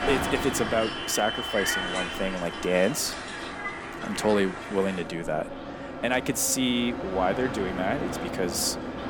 It's if it's about sacrificing one thing and like dance i'm totally willing to do that and i could see why they're doing that it's because